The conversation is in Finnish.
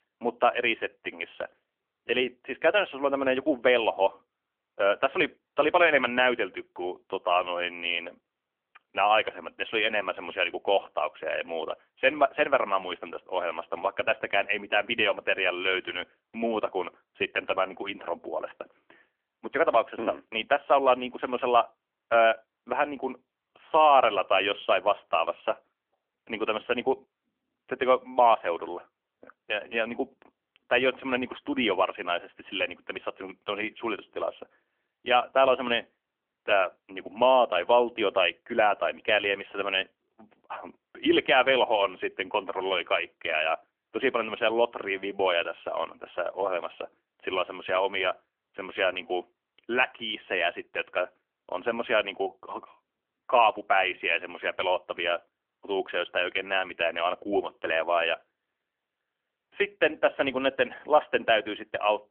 mutta eri settingissä. Eli siis käytännössä sulla on tämmöinen joku velho. Ö, tässä oli, oli paljon enemmän näytelty kuin tota, niin, nämä aikaisemmat, ne oli enemmän semmoisia niinku, kohtauksia ja muuta. Sen, sen varmaan muistan tästä ohjelmasta, vaikka tästäkään ei mitään videomateriaalia löytynyt muuta kuin sitten tämän niinku, intron puolesta. Mutta joka tapauksessa, hmm. niin tässä ollaan niinku, semmoisella vähän niin kuin saarella tai jossain vastaavassa niin kuin tämmössä, niin kuin, teettekö, maaseudulla? Ja, ja niin kuin, tää ei ole semmoinen niin studio varsinaisesti, silleen, niin kuin, että missä on tosi suljetustilassa. Ja täällä on semmoinen tää, niin maa tai valtio tai kylä tai mikäli, missä tämmöinen ilkeä velho on sitten kontrolloi kaikkea. Ja tosi paljon tämmöisiä lotriviboja tässä on tässä ohjelmassa. Sillä on semmoisia omia semmoisia niin läkiissejä sitten, jotka on semmoisia niin kaapupäisiä ja semmoisia pelottavia Josta ei oikein näe mitään, ja ne on aina kuumottelee vaan, ja Sitten tässä niin näiden lasten täytyy sitten